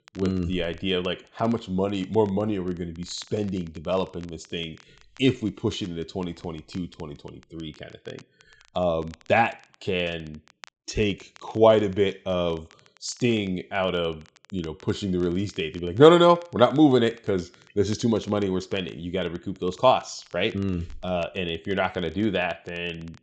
with mm. the idea of like how much money more money are we going to be spending developing this thing if we push it into 2022 2023 kind of thing. Um that can take quite a bit of sting out of you know, pushing the release date, they'd be like, "No, no, no, we're not moving it because this is too much money we're spending. You got to recoup those costs, right? Mm. Uh, and if you're not going to do that, then